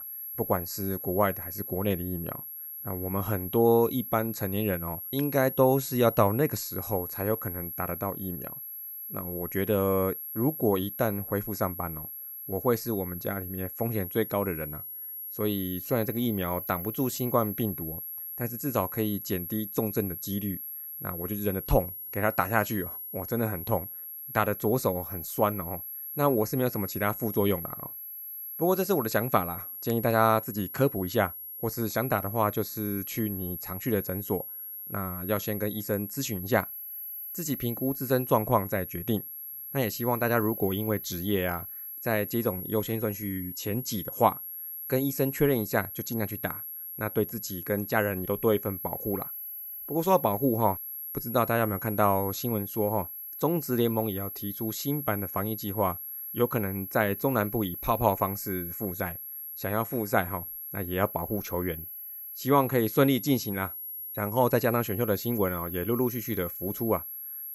，不管是国外的还是国内的疫苗，那我们很多一般成年人哦，应该都是要到那个时候才有可能打得到疫苗。那我觉得，如果一旦恢复上班哦，我会是我们家里面风险最高的人呐、啊，所以虽然这个疫苗挡不住新冠病毒，但是至少可以减低重症的几率。那我就忍了痛，给它打下去哦,哦。我真的很痛，打的左手很酸哦。那我是没有什么其他副作用的、啊、哦。不过这是我的想法啦，建议大家自己科普一下，或是想打的话，就是去你常去的诊所，那要先跟医生咨询一下，自己评估自身状况再决定。那也希望大家如果因为职业啊，在接种优先顺序前几的话，跟医生确认一下，就尽量去打。那对自己跟家人也都多一份保护了。不过说到保护哈，不知道大家有没有看到新闻说哈，中职联盟也要提出新版的防疫计划，有可能在中南部以泡泡方式复赛。想要复赛哈，那也要保护球员，希望可以顺利进行啦。然后再加上选秀的新闻啊，也陆陆续续的浮出啊